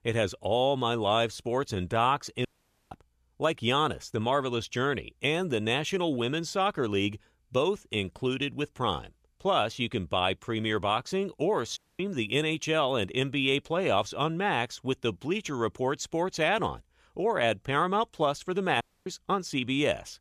It has all my live sports and docs in app. Like Giannis, the Marvelous Journey, and the National Women's Soccer League, both included with Prime. Plus, you can buy Premier Boxing or stream the NHL and NBA playoffs on Max with the Bleacher Report Sports add-on or add Paramount Plus for the Masters on CBS.